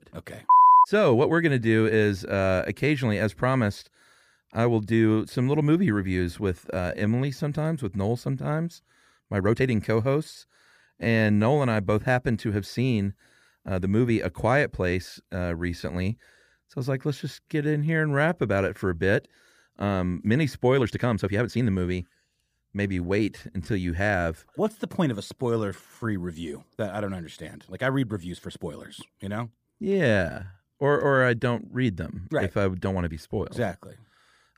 it. Okay. So, what we're going to do is uh, occasionally, as promised, I will do some little movie reviews with uh, Emily sometimes, with Noel sometimes, my rotating co hosts. And Noel and I both happen to have seen uh, the movie A Quiet Place uh, recently. So, I was like, let's just get in here and rap about it for a bit. Um, many spoilers to come. So, if you haven't seen the movie, maybe wait until you have. What's the point of a spoiler free review that I don't understand? Like, I read reviews for spoilers, you know? Yeah. Or, or I don't read them right. if I don't want to be spoiled. Exactly.